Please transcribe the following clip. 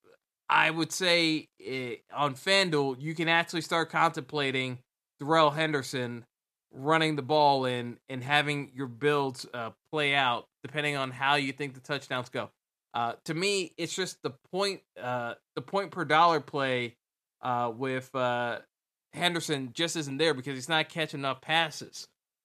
I would say on FanDuel, you can actually start contemplating Terrell Henderson running the ball in and having your builds play out depending on how you think the touchdowns go. Uh, to me, it's just the point—the uh, point per dollar play uh, with uh, Henderson just isn't there because he's not catching enough passes.